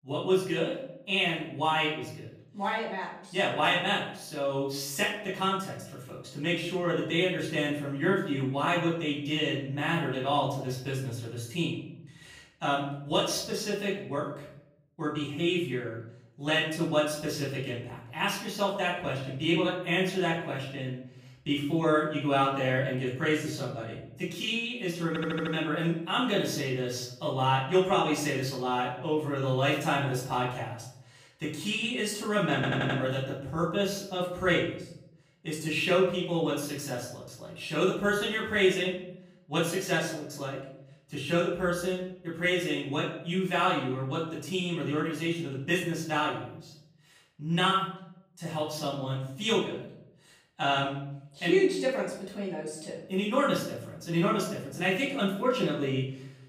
what was good and why it was good. Why it matters. Yeah, why it matters. So set the context for folks to make sure that they understand from your view why what they did mattered at all to this business or this team. Um, what specific work or behavior led to what specific impact ask yourself that question be able to answer that question before you go out there and give praise to somebody the key is to remember and i'm going to say this a lot you'll probably say this a lot over the lifetime of this podcast the key is to remember that the purpose of praise is to show people what success looks like show the person you're praising what success looks like to show the person you're praising what you value or what the team or the organization or the business values not to help someone feel good um, huge and, difference between those two an enormous difference an enormous difference and i think unfortunately